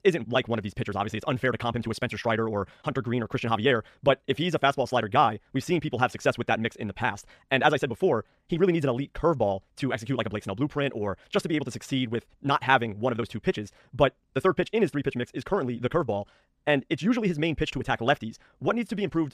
isn't like one of these pitchers. Obviously, it's unfair to comp him to a Spencer Strider or Hunter Green or Christian Javier. But if he's a fastball slider guy, we've seen people have success with that mix in the past. And as I said before, he really needs an elite curveball to execute like a Blake Snell blueprint or just to be able to succeed with not having one of those two pitches. But the third pitch in his three pitch mix is currently the curveball. And it's usually his main pitch to attack lefties. What needs to be improved